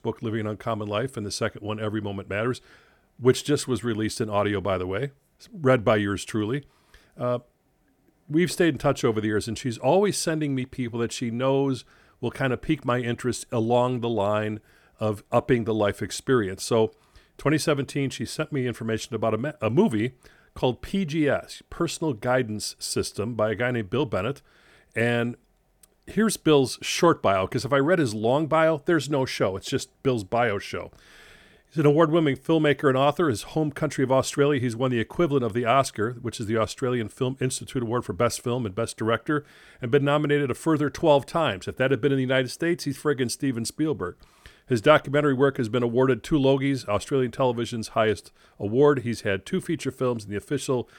book living on common life and the second one every moment matters which just was released in audio by the way it's read by yours truly uh, we've stayed in touch over the years and she's always sending me people that she knows will kind of pique my interest along the line of upping the life experience so 2017 she sent me information about a, ma- a movie called pgs personal guidance system by a guy named bill bennett and Here's Bill's short bio, because if I read his long bio, there's no show. It's just Bill's bio show. He's an award winning filmmaker and author, his home country of Australia. He's won the equivalent of the Oscar, which is the Australian Film Institute Award for Best Film and Best Director, and been nominated a further 12 times. If that had been in the United States, he's friggin' Steven Spielberg. His documentary work has been awarded two Logies, Australian Television's highest award. He's had two feature films in the official